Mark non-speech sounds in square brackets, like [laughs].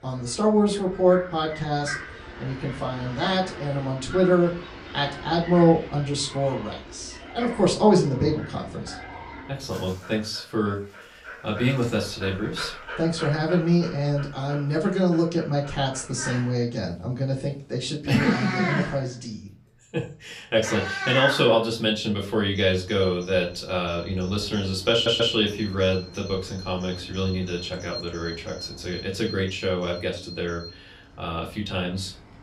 on the Star Wars Report podcast, and you can find that. And I'm on Twitter at Admiral underscore Rex. And of course, always in the Babel Conference. Excellent. Well, thanks for uh, being with us today, Bruce. Thanks for having me. And I'm never going to look at my cats the same way again. I'm going to think they should be on the [laughs] Enterprise D. Excellent, and also I'll just mention before you guys go that uh, you know listeners, especially if you've read the books and comics, you really need to check out Literary Treks. It's a it's a great show. I've guested there uh, a few times,